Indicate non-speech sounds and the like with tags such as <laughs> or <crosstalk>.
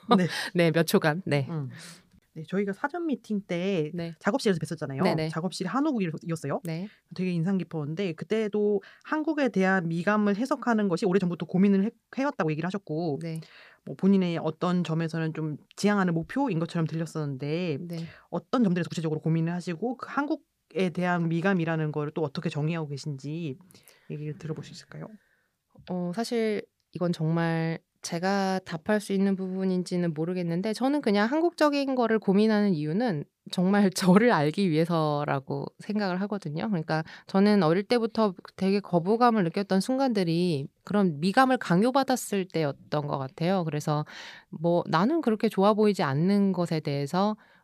네. <laughs> 네, 몇 초간, 네. 음. 네 저희가 사전 미팅 때 네. 작업실에서 뵀었잖아요 네, 네. 작업실 한옥이었어요 네. 되게 인상 깊었는데 그때도 한국에 대한 미감을 해석하는 것이 오래전부터 고민을 해, 해왔다고 얘기를 하셨고 네. 뭐 본인의 어떤 점에서는 좀 지향하는 목표인 것처럼 들렸었는데 네. 어떤 점들에서 구체적으로 고민을 하시고 그 한국에 대한 미감이라는 걸또 어떻게 정의하고 계신지 얘기를 들어볼 수 있을까요 어 사실 이건 정말 제가 답할 수 있는 부분인지는 모르겠는데, 저는 그냥 한국적인 거를 고민하는 이유는 정말 저를 알기 위해서라고 생각을 하거든요. 그러니까 저는 어릴 때부터 되게 거부감을 느꼈던 순간들이 그런 미감을 강요받았을 때였던 것 같아요. 그래서 뭐 나는 그렇게 좋아 보이지 않는 것에 대해서